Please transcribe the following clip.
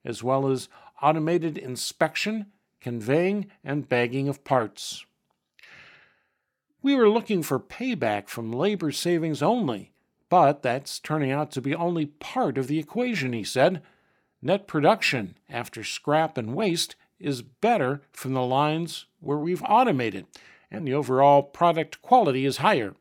as well as automated inspection, conveying, and bagging of parts. We were looking for payback from labor savings only, but that's turning out to be only part of the equation, he said. Net production after scrap and waste. Is better from the lines where we've automated, and the overall product quality is higher.